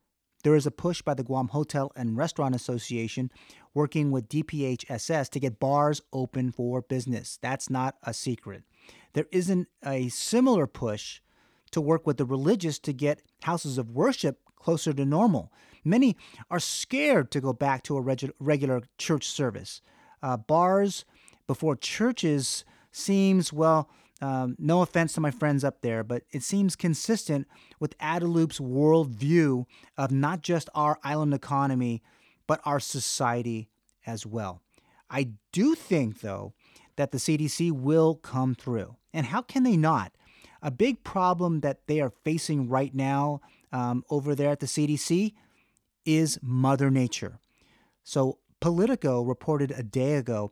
There is a push by the Guam Hotel and Restaurant Association working with DPHSS to get bars open for business. That's not a secret. There isn't a similar push to work with the religious to get houses of worship closer to normal. Many are scared to go back to a reg- regular church service. Uh, bars before churches seems, well, um, no offense to my friends up there, but it seems consistent with world worldview of not just our island economy, but our society as well. I do think, though, that the CDC will come through. And how can they not? A big problem that they are facing right now um, over there at the CDC is Mother Nature. So, Politico reported a day ago